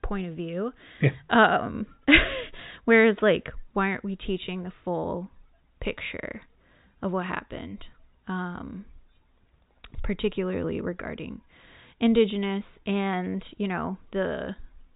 point of view. Yeah. Um, whereas, like, why aren't we teaching the full picture of what happened? Um, particularly regarding indigenous and you know the